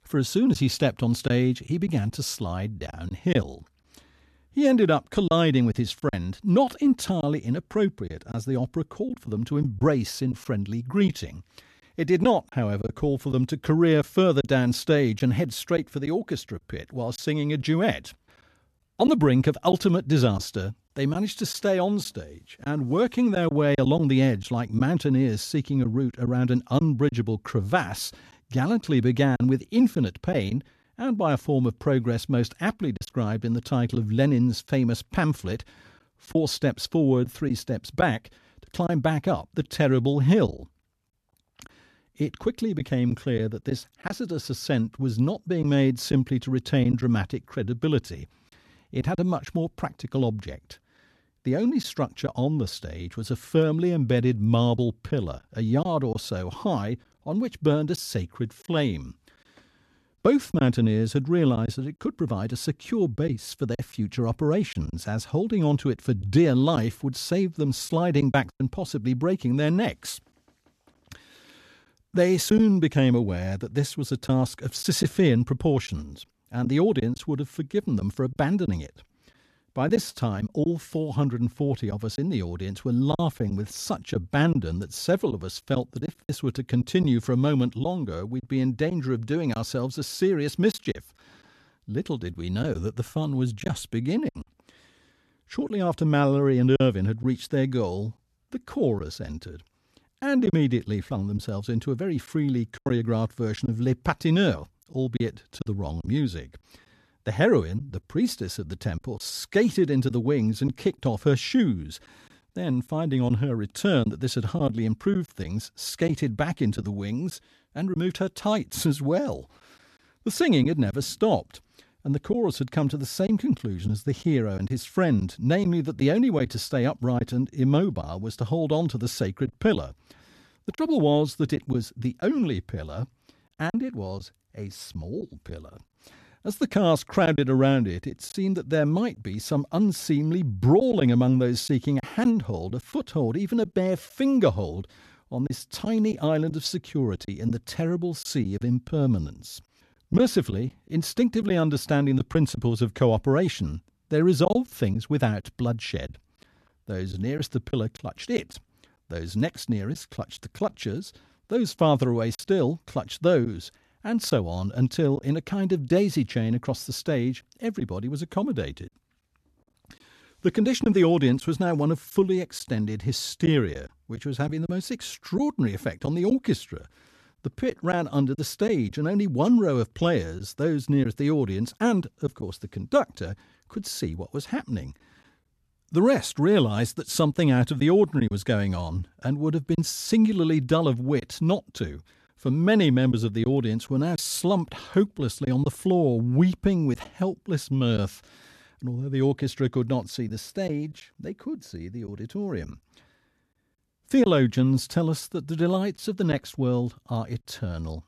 for as soon as he stepped on stage, he began to slide downhill. He ended up colliding with his friend, not entirely inappropriate as the opera called for them to embrace in friendly greeting. It did not, however, call for them to career further downstage and head straight for the orchestra pit while singing a duet. On the brink of ultimate disaster, they managed to stay on stage and, working their way along the edge like mountaineers seeking a route around an unbridgeable crevasse, gallantly began with infinite pain. And by a form of progress most aptly described in the title of Lenin's famous pamphlet, Four Steps Forward, Three Steps Back, to climb back up the terrible hill. It quickly became clear that this hazardous ascent was not being made simply to retain dramatic credibility. It had a much more practical object. The only structure on the stage was a firmly embedded marble pillar, a yard or so high, on which burned a sacred flame. Both mountaineers had realized that it could provide a secure base for their future operations, as holding on to it for dear life would save them sliding back and possibly breaking their necks. They soon became aware that this was a task of Sisyphean proportions, and the audience would have forgiven them for abandoning it by this time all 440 of us in the audience were laughing with such abandon that several of us felt that if this were to continue for a moment longer we'd be in danger of doing ourselves a serious mischief. little did we know that the fun was just beginning. shortly after mallory and irvin had reached their goal, the chorus entered, and immediately flung themselves into a very freely choreographed version of "les patineurs," albeit to the wrong music. The heroine, the priestess of the temple, skated into the wings and kicked off her shoes. Then, finding on her return that this had hardly improved things, skated back into the wings and removed her tights as well. The singing had never stopped, and the chorus had come to the same conclusion as the hero and his friend, namely that the only way to stay upright and immobile was to hold on to the sacred pillar. The trouble was that it was the only pillar, and it was a small pillar as the cars crowded around it it seemed that there might be some unseemly brawling among those seeking a handhold a foothold even a bare fingerhold on this tiny island of security in the terrible sea of impermanence mercifully instinctively understanding the principles of cooperation they resolved things without bloodshed those nearest the pillar clutched it those next nearest clutched the clutches those farther away still clutched those and so on until, in a kind of daisy chain across the stage, everybody was accommodated. The condition of the audience was now one of fully extended hysteria, which was having the most extraordinary effect on the orchestra. The pit ran under the stage, and only one row of players, those nearest the audience, and, of course, the conductor, could see what was happening. The rest realized that something out of the ordinary was going on, and would have been singularly dull of wit not to. For many members of the audience were now slumped hopelessly on the floor, weeping with helpless mirth. And although the orchestra could not see the stage, they could see the auditorium. Theologians tell us that the delights of the next world are eternal.